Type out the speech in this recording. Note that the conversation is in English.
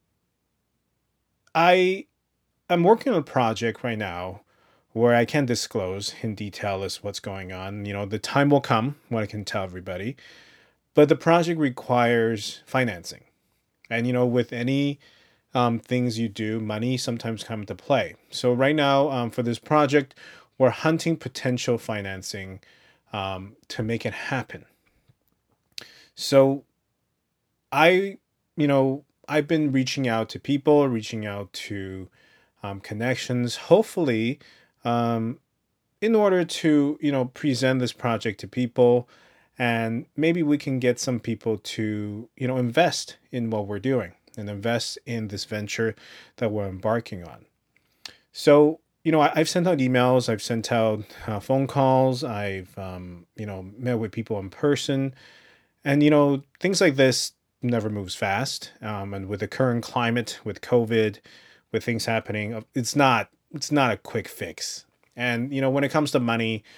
I am working on a project right now, where I can't disclose in detail as what's going on. You know, the time will come when I can tell everybody, but the project requires financing, and you know, with any. Um, things you do money sometimes come into play so right now um, for this project we're hunting potential financing um, to make it happen so i you know i've been reaching out to people reaching out to um, connections hopefully um, in order to you know present this project to people and maybe we can get some people to you know invest in what we're doing and invest in this venture that we're embarking on so you know I, i've sent out emails i've sent out uh, phone calls i've um, you know met with people in person and you know things like this never moves fast um, and with the current climate with covid with things happening it's not it's not a quick fix and you know when it comes to money